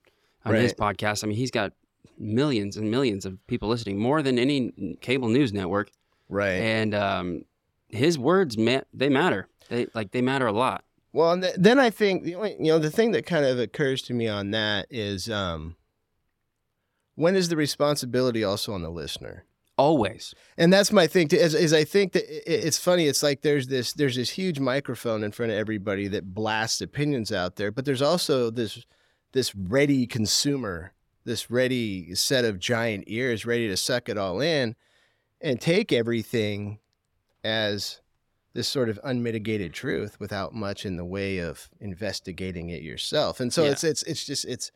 on right. his podcast. I mean, he's got millions and millions of people listening, more than any cable news network, right. And um, his words, ma- they matter. They like they matter a lot. Well, then I think the only you know the thing that kind of occurs to me on that is. Um, when is the responsibility also on the listener? Always. And that's my thing too. Is, is I think that it's funny it's like there's this there's this huge microphone in front of everybody that blasts opinions out there, but there's also this this ready consumer, this ready set of giant ears ready to suck it all in and take everything as this sort of unmitigated truth without much in the way of investigating it yourself. And so yeah. it's, it's it's just it's